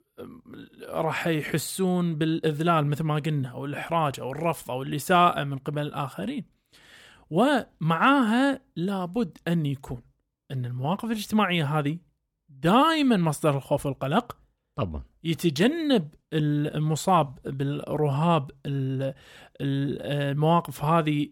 راح يحسون بالاذلال مثل ما قلنا او الاحراج او الرفض او الاساءه من قبل الاخرين ومعاها لابد ان يكون ان المواقف الاجتماعيه هذه دائما مصدر الخوف والقلق طبعا يتجنب المصاب بالرهاب المواقف هذه